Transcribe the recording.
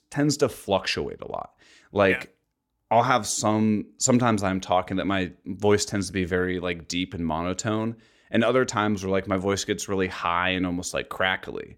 tends to fluctuate a lot. Like, yeah. I'll have some. Sometimes I'm talking that my voice tends to be very like deep and monotone, and other times where like my voice gets really high and almost like crackly. Yeah.